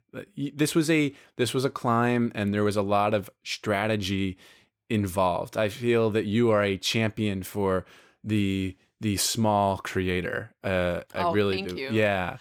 this was a this was a climb and there was a lot of strategy involved i feel that you are a champion for the the small creator uh, oh, i really thank do. you yeah